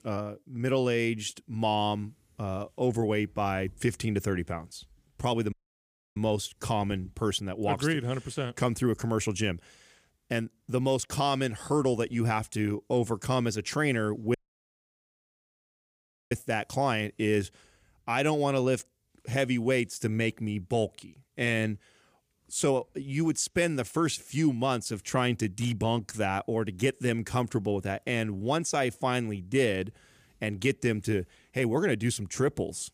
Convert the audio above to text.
uh, middle-aged mom uh, overweight by 15 to 30 pounds probably the most common person that walks Agreed, to come through a commercial gym and the most common hurdle that you have to overcome as a trainer with that client is i don't want to lift heavy weights to make me bulky and so, you would spend the first few months of trying to debunk that or to get them comfortable with that. And once I finally did and get them to, hey, we're going to do some triples,